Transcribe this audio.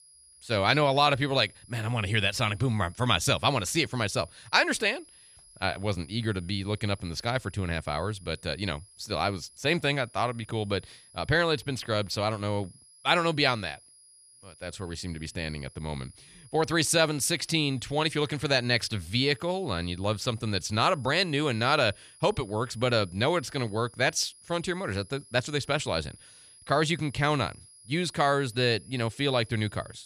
so, I know a lot of people are like, man, I want to hear that sonic boom for myself. I want to see it for myself. I understand. I wasn't eager to be looking up in the sky for two and a half hours, but, uh, you know, still, I was, same thing. I thought it'd be cool, but apparently it's been scrubbed. So, I don't know. I don't know beyond that. But that's where we seem to be standing at the moment. 437 1620. If you're looking for that next vehicle and you'd love something that's not a brand new and not a hope it works, but a know it's going to work, that's Frontier Motors. That's, the, that's what they specialize in. Cars you can count on use cars that you know feel like they're new cars